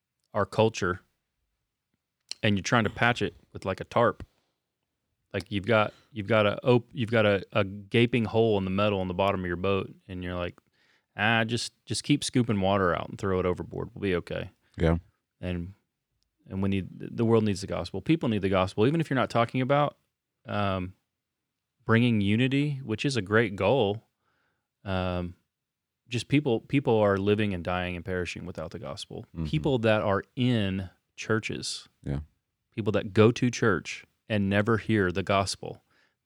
our culture and you're trying to patch it with like a tarp like you've got you've got a you've got a, a gaping hole in the metal in the bottom of your boat and you're like ah just just keep scooping water out and throw it overboard we'll be okay yeah and and we need, the world needs the gospel people need the gospel even if you're not talking about um, bringing unity which is a great goal um, just people people are living and dying and perishing without the gospel mm-hmm. people that are in churches yeah. people that go to church and never hear the gospel